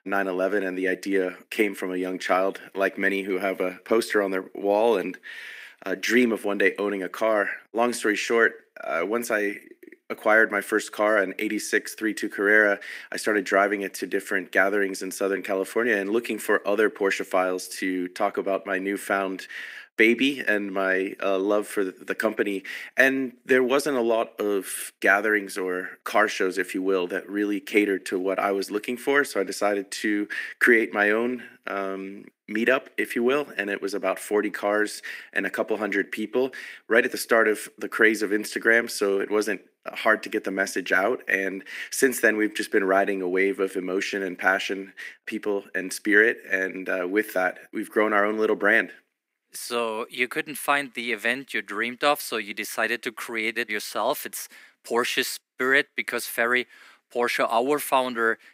and the idea came from a young child like many who have a poster on their wall and a dream of one day owning a car long story short uh, once i acquired my first car an 86 32 carrera i started driving it to different gatherings in southern california and looking for other porsche files to talk about my newfound Baby and my uh, love for the company. And there wasn't a lot of gatherings or car shows, if you will, that really catered to what I was looking for. So I decided to create my own um, meetup, if you will. And it was about 40 cars and a couple hundred people right at the start of the craze of Instagram. So it wasn't hard to get the message out. And since then, we've just been riding a wave of emotion and passion, people and spirit. And uh, with that, we've grown our own little brand. So, you couldn't find the event you dreamed of. So, you decided to create it yourself. It's Porsche's spirit because Ferry Porsche, our founder,